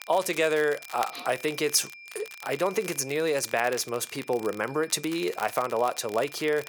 altogether. Uh, I think it's—I don't think it's nearly as bad as most people remember it to be. I found a lot to like here,